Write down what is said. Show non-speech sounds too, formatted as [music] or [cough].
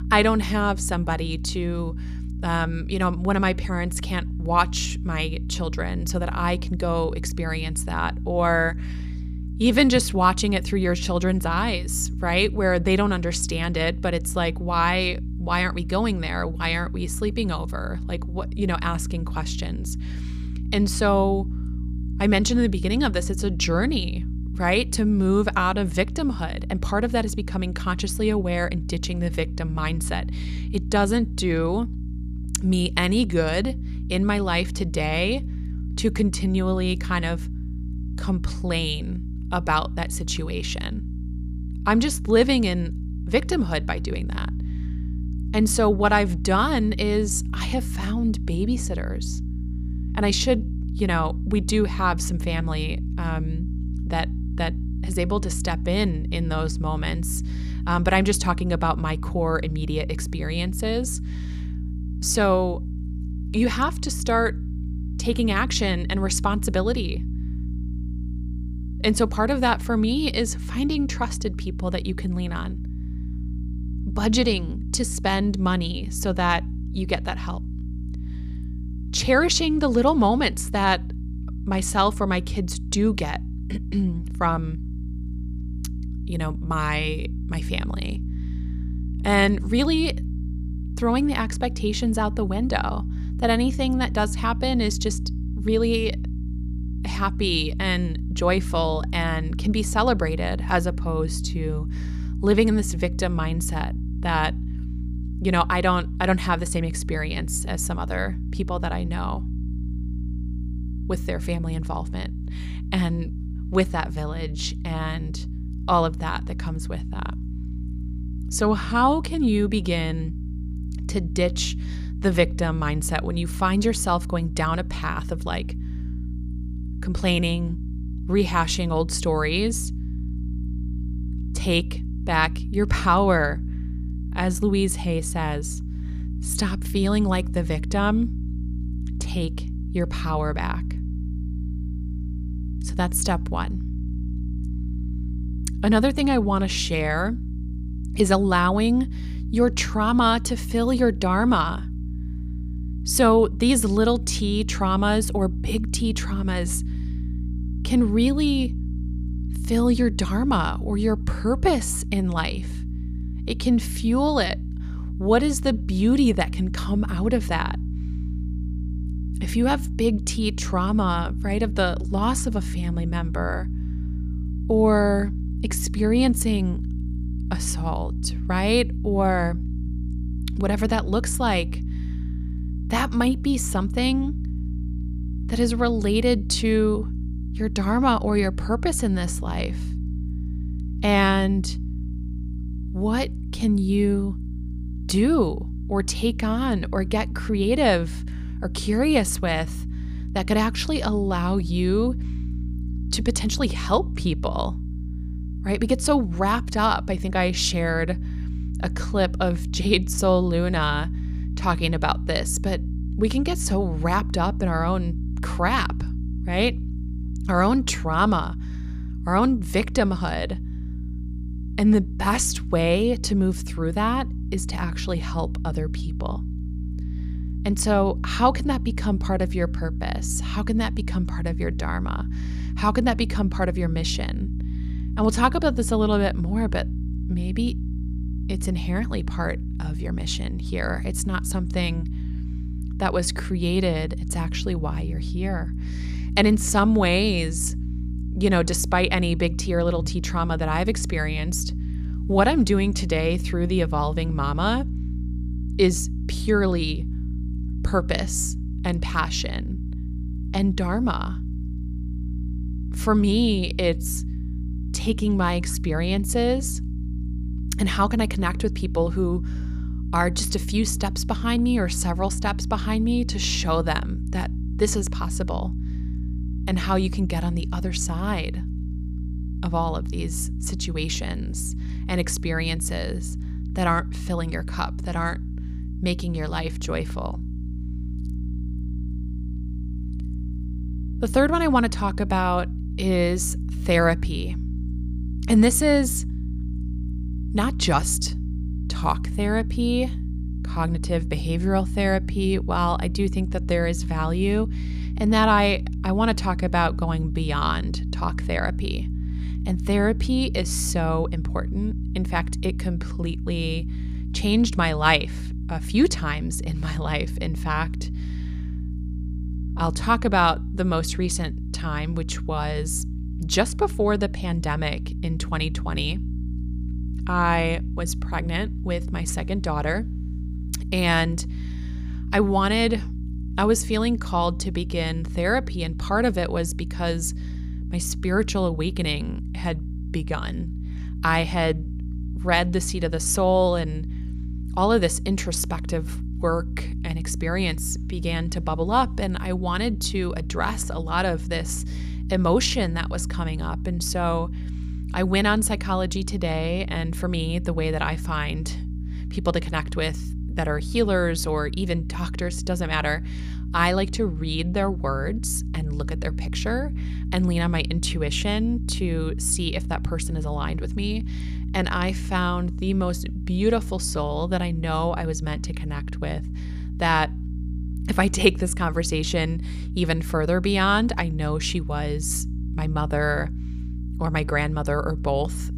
I don't have somebody to. Um, you know, one of my parents can't watch my children so that I can go experience that or even just watching it through your children's eyes, right? Where they don't understand it, but it's like, why, why aren't we going there? Why aren't we sleeping over? Like what you know, asking questions. And so I mentioned in the beginning of this, it's a journey, right, to move out of victimhood. and part of that is becoming consciously aware and ditching the victim mindset. It doesn't do. Me any good in my life today? To continually kind of complain about that situation, I'm just living in victimhood by doing that. And so, what I've done is I have found babysitters, and I should, you know, we do have some family um, that that is able to step in in those moments. Um, but I'm just talking about my core immediate experiences so you have to start taking action and responsibility and so part of that for me is finding trusted people that you can lean on budgeting to spend money so that you get that help cherishing the little moments that myself or my kids do get [clears throat] from you know my my family and really throwing the expectations out the window that anything that does happen is just really happy and joyful and can be celebrated as opposed to living in this victim mindset that you know I don't I don't have the same experience as some other people that I know with their family involvement and with that village and all of that that comes with that so how can you begin to ditch the victim mindset. When you find yourself going down a path of like complaining, rehashing old stories, take back your power. As Louise Hay says, stop feeling like the victim, take your power back. So that's step one. Another thing I want to share is allowing. Your trauma to fill your dharma. So these little t traumas or big t traumas can really fill your dharma or your purpose in life. It can fuel it. What is the beauty that can come out of that? If you have big t trauma, right, of the loss of a family member or experiencing. Assault, right? Or whatever that looks like, that might be something that is related to your dharma or your purpose in this life. And what can you do or take on or get creative or curious with that could actually allow you to potentially help people? Right? We get so wrapped up. I think I shared a clip of Jade Soul Luna talking about this, but we can get so wrapped up in our own crap, right? Our own trauma, our own victimhood. And the best way to move through that is to actually help other people. And so, how can that become part of your purpose? How can that become part of your dharma? How can that become part of your mission? and we'll talk about this a little bit more but maybe it's inherently part of your mission here it's not something that was created it's actually why you're here and in some ways you know despite any big t or little t trauma that i've experienced what i'm doing today through the evolving mama is purely purpose and passion and dharma for me it's Taking my experiences, and how can I connect with people who are just a few steps behind me or several steps behind me to show them that this is possible? And how you can get on the other side of all of these situations and experiences that aren't filling your cup, that aren't making your life joyful. The third one I want to talk about is therapy. And this is not just talk therapy, cognitive behavioral therapy. While I do think that there is value, and that I, I want to talk about going beyond talk therapy. And therapy is so important. In fact, it completely changed my life a few times in my life. In fact, I'll talk about the most recent time, which was. Just before the pandemic in 2020, I was pregnant with my second daughter, and I wanted, I was feeling called to begin therapy. And part of it was because my spiritual awakening had begun. I had read the Seat of the Soul, and all of this introspective work and experience began to bubble up. And I wanted to address a lot of this emotion that was coming up. And so I went on psychology today and for me the way that I find people to connect with that are healers or even doctors doesn't matter. I like to read their words and look at their picture and lean on my intuition to see if that person is aligned with me. And I found the most beautiful soul that I know I was meant to connect with that if I take this conversation even further beyond, I know she was my mother or my grandmother or both